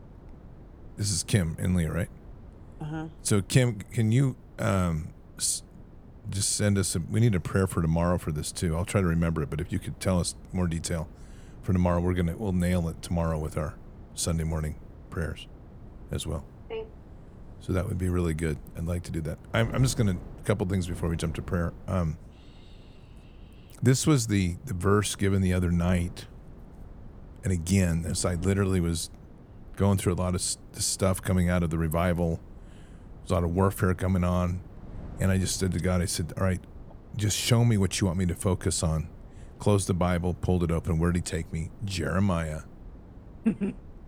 this is Kim and Leah, right? Uh-huh. So Kim, can you, um, just send us a, we need a prayer for tomorrow for this too. I'll try to remember it, but if you could tell us more detail for tomorrow, we're going to, we'll nail it tomorrow with our Sunday morning prayers as well. Thanks. So that would be really good. I'd like to do that. I'm, I'm just going to a couple things before we jump to prayer. Um, this was the, the verse given the other night and again as i literally was going through a lot of st- stuff coming out of the revival there's a lot of warfare coming on and i just said to god i said all right just show me what you want me to focus on close the bible pulled it open where did he take me jeremiah